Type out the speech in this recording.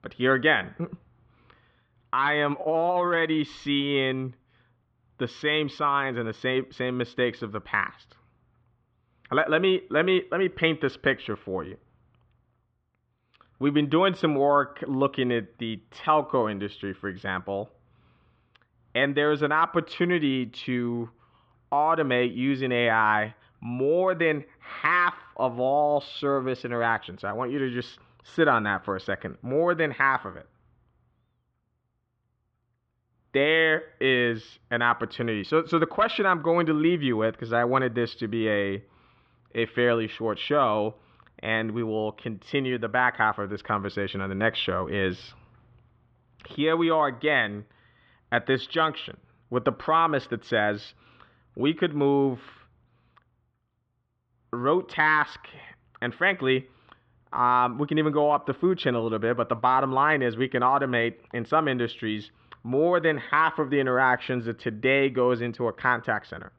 But here again, I am already seeing the same signs and the same, same mistakes of the past. Let, let, me, let, me, let me paint this picture for you. We've been doing some work looking at the telco industry, for example and there is an opportunity to automate using ai more than half of all service interactions so i want you to just sit on that for a second more than half of it there is an opportunity so, so the question i'm going to leave you with because i wanted this to be a, a fairly short show and we will continue the back half of this conversation on the next show is here we are again at this junction, with the promise that says we could move road task, and frankly, um, we can even go up the food chain a little bit. But the bottom line is, we can automate in some industries more than half of the interactions that today goes into a contact center.